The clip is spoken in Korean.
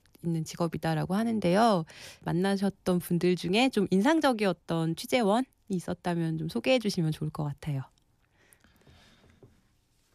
있는 직업이다라고 하는데요. 만나셨던 분들 중에 좀 인상적이었던 취재원이 있었다면 좀 소개해 주시면 좋을 것 같아요.